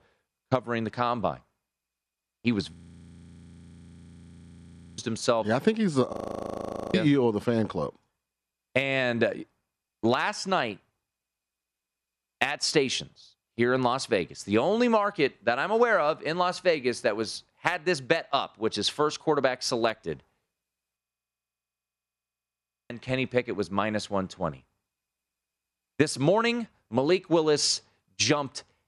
covering the combine. He was composed himself. Yeah, I think he's a, media, CEO of the fan club. And uh, last night, at stations here in Las Vegas, the only market that I'm aware of in Las Vegas that was had this bet up, which is first quarterback selected. ten. Kenny Pickett was minus one twenty. This morning, Malik Willis jumped